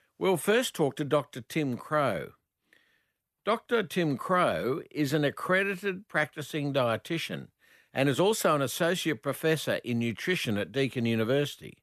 We'll first talk to Dr. Tim Crow. Dr. Tim Crow is an accredited practicing dietitian and is also an associate professor in nutrition at Deakin University.